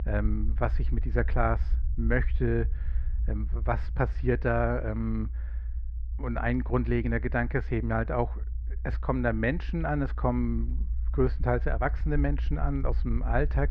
was ich mit dieser Class möchte, ähm, was passiert da. Ähm, und ein grundlegender Gedanke ist eben halt auch, es kommen da Menschen an, es kommen größtenteils erwachsene Menschen an aus dem